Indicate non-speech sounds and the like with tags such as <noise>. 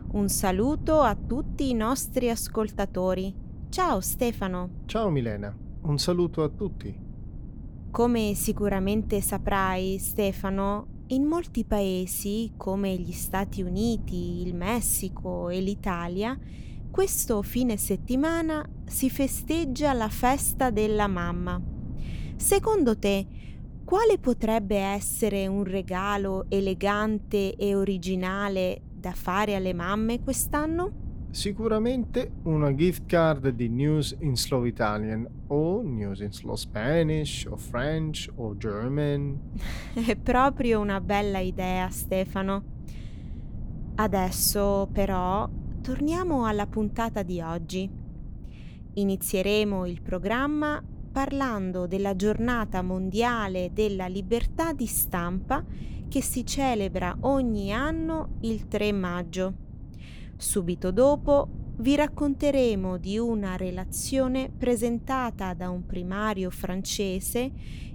Un saluto a tutti i nostri ascoltatori. Ciao Stefano. Ciao Milena. Un saluto a tutti. Come sicuramente saprai Stefano, in molti paesi come gli Stati Uniti, il Messico e l'Italia, questo fine settimana si festeggia la festa della mamma. Secondo te, quale potrebbe essere un regalo elegante e originale da fare alle mamme quest'anno? Sicuramente una gift card di news in slow Italian o news in slow Spanish o French o German. <ride> È proprio una bella idea, Stefano. Adesso, però, torniamo alla puntata di oggi. Inizieremo il programma parlando della giornata mondiale della libertà di stampa che si celebra ogni anno il 3 maggio. Subito dopo vi racconteremo di una relazione presentata da un primario francese